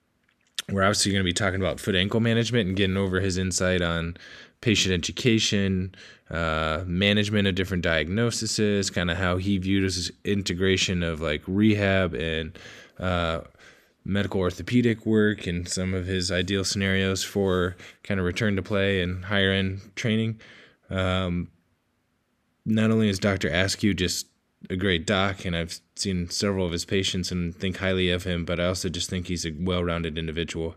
we're obviously going to be talking about foot ankle management and getting over his insight on. Patient education, uh, management of different diagnoses, kind of how he viewed his integration of like rehab and uh, medical orthopedic work and some of his ideal scenarios for kind of return to play and higher end training. Um, not only is Dr. Askew just a great doc and I've seen several of his patients and think highly of him, but I also just think he's a well rounded individual.